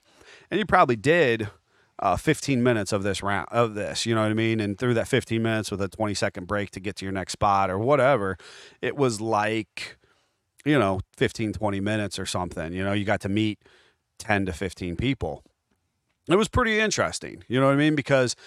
and you probably did. Uh, 15 minutes of this round, of this, you know what I mean? And through that 15 minutes with a 20 second break to get to your next spot or whatever, it was like, you know, 15, 20 minutes or something. You know, you got to meet 10 to 15 people. It was pretty interesting, you know what I mean? Because